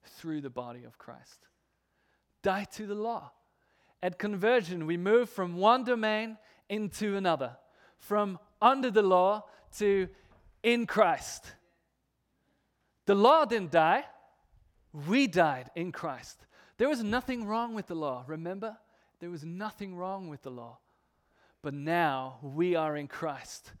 through the body of Christ die to the law at conversion we move from one domain into another from under the law to in Christ the law didn't die we died in Christ there was nothing wrong with the law remember there was nothing wrong with the law but now we are in Christ